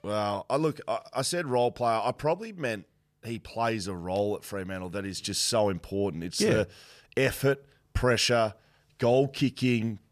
Well, I look. I, I said role player. I probably meant he plays a role at Fremantle that is just so important. It's yeah. the effort, pressure, goal kicking,